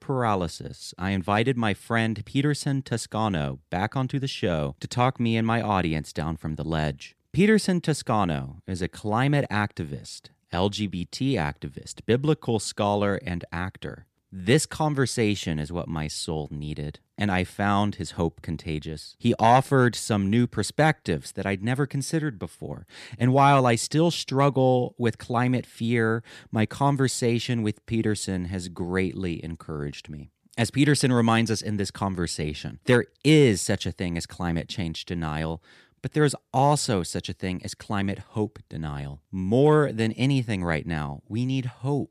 I invited my friend Peterson Toscano back onto the show to talk me and my audience down from the ledge. Peterson Toscano is a climate activist, LGBT activist, biblical scholar, and actor. This conversation is what my soul needed, and I found his hope contagious. He offered some new perspectives that I'd never considered before. And while I still struggle with climate fear, my conversation with Peterson has greatly encouraged me. As Peterson reminds us in this conversation, there is such a thing as climate change denial. But there is also such a thing as climate hope denial. More than anything right now, we need